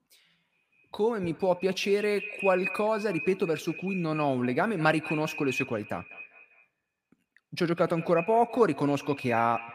come mi può piacere qualcosa, ripeto, verso cui non ho un legame, ma riconosco le sue qualità? Ci ho giocato ancora poco, riconosco che ha